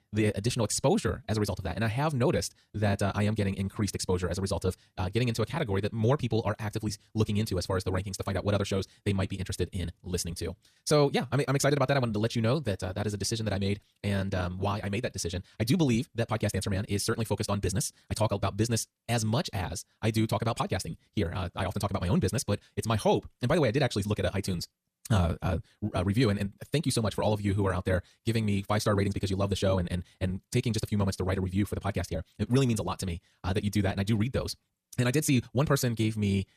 the additional exposure as a result of that. And I have noticed that uh, I am getting increased exposure as a result of uh, getting into a category that more people are actively looking into, as far as the rankings, to find out what other shows they might be interested in listening to. So yeah, I'm I'm excited about that. I wanted to let you know that uh, that is a decision that I made. And um, why I made that decision. I do believe that podcast answer man is certainly focused on business. I talk about business as much as I do talk about podcasting here. Uh, I often talk about my own business, but it's my hope. And by the way, I did actually look at an iTunes uh, uh, uh, review. And and thank you so much for all of you who are out there giving me five star ratings because you love the show. And and and. Taking just a few moments to write a review for the podcast here, it really means a lot to me uh, that you do that, and I do read those. And I did see one person gave